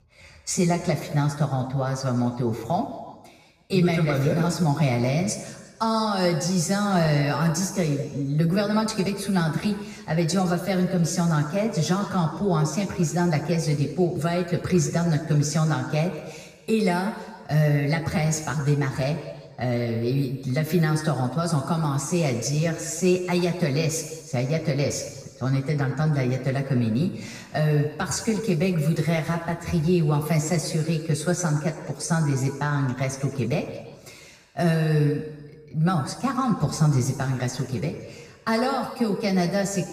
C'est là que la finance torontoise va monter au front et Monsieur même la finance montréalaise en disant que euh, le gouvernement du Québec sous Landry avait dit on va faire une commission d'enquête, Jean Campeau, ancien président de la Caisse de dépôt, va être le président de notre commission d'enquête. Et là, euh, la presse, par des marais, euh, et la finance torontoise ont commencé à dire c'est ayatolesque, c'est ayatolesque, on était dans le temps de l'ayatollah Khomeini. Euh, parce que le Québec voudrait rapatrier ou enfin s'assurer que 64 des épargnes restent au Québec. Euh, 40 des épargnes restent au Québec. Alors qu'au Canada, c'est